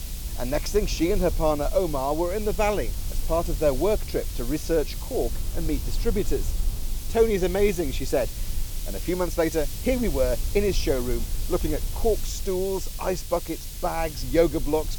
and next thing she and her partner Omar were in the valley as part of their work trip to research cork and meet distributors. Tony's amazing, she said. And a few months later, here we were in his showroom, looking at cork stools, ice buckets, bags, yoga blocks,